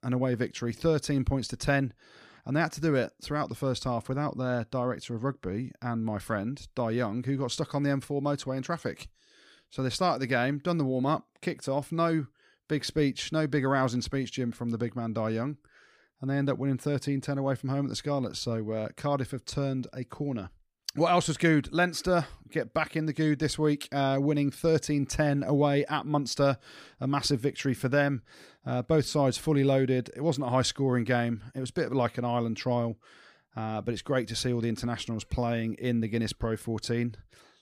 an away victory 13 points to 10 and they had to do it throughout the first half without their director of rugby and my friend, Dai Young, who got stuck on the M4 motorway in traffic. So they started the game, done the warm up, kicked off, no big speech, no big arousing speech, Jim, from the big man, Dai Young. And they end up winning 13 10 away from home at the Scarlets. So uh, Cardiff have turned a corner what else was good? leinster get back in the good this week, uh, winning 13-10 away at munster, a massive victory for them. Uh, both sides fully loaded. it wasn't a high-scoring game. it was a bit of like an island trial. Uh, but it's great to see all the internationals playing in the guinness pro 14.